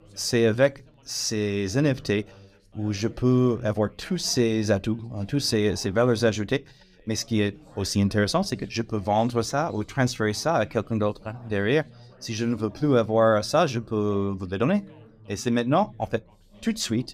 c'est avec ces NFT où je peux avoir tous ces atouts, hein, tous ces, ces valeurs ajoutées. Mais ce qui est aussi intéressant, c'est que je peux vendre ça ou transférer ça à quelqu'un d'autre derrière. Si je ne veux plus avoir ça, je peux vous le donner. Et c'est maintenant, en fait, tout de suite,